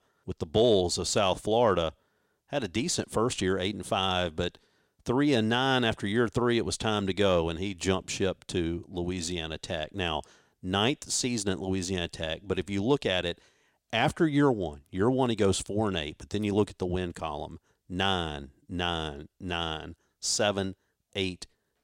with the Bulls of South Florida, had a decent first year, eight and five, but three and nine after year three, it was time to go, and he jumped ship to Louisiana Tech. Now, ninth season at Louisiana Tech, but if you look at it, after year one, year one he goes four and eight, but then you look at the win column. Nine, nine, nine, seven, eight,